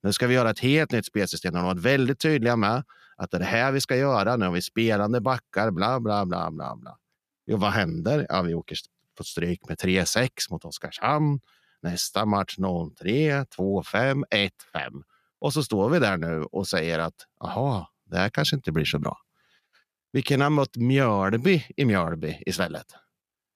Nu ska vi göra ett helt nytt spelsystem. De har varit väldigt tydliga med att det är det här vi ska göra. Nu har vi spelande backar, bla, bla, bla, bla, bla. Jo, vad händer? Ja, vi åker på ett stryk med 3-6 mot Oskarshamn. Nästa match någon, 3 2-5, 1-5. Och så står vi där nu och säger att jaha, det här kanske inte blir så bra. Vi kan ha mött Mjölby i Mjölby istället.